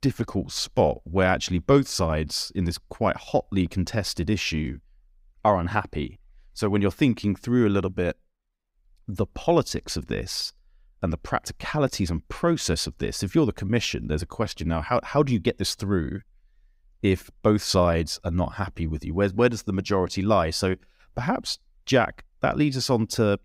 Difficult spot where actually both sides in this quite hotly contested issue are unhappy. So when you're thinking through a little bit the politics of this and the practicalities and process of this, if you're the commission, there's a question now: how, how do you get this through if both sides are not happy with you? Where, where does the majority lie? So perhaps Jack, that leads us on to,